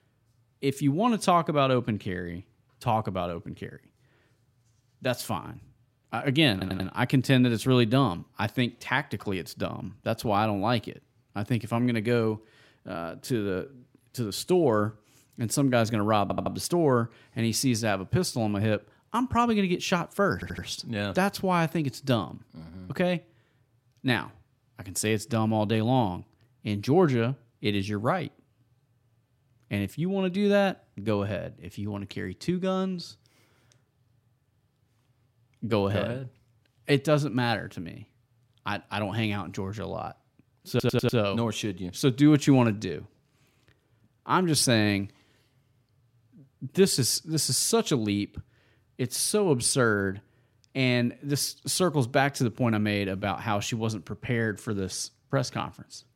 If you want to talk about open carry, Talk about open carry. That's fine. I, again, I contend that it's really dumb. I think tactically it's dumb. That's why I don't like it. I think if I'm going go, uh, to go the, to the store and some guy's going to rob the store and he sees I have a pistol on my hip, I'm probably going to get shot first. Yeah. That's why I think it's dumb. Mm-hmm. Okay. Now, I can say it's dumb all day long. In Georgia, it is your right. And if you want to do that, go ahead. If you want to carry two guns, Go ahead. go ahead it doesn't matter to me I, I don't hang out in georgia a lot so nor should you so do what you want to do i'm just saying this is this is such a leap it's so absurd and this circles back to the point i made about how she wasn't prepared for this press conference